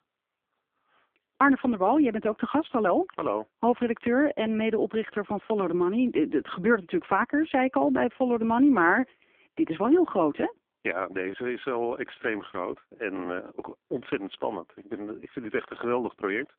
Arne van der Wal, jij bent ook te gast. Hallo. Hallo. Hoofdredacteur en medeoprichter van Follow the Money. Dit, dit gebeurt natuurlijk vaker, zei ik al, bij Follow the Money. Maar dit is wel heel groot, hè? Ja, deze is wel extreem groot. En uh, ook ontzettend spannend. Ik, ben de, ik vind dit echt een geweldig project.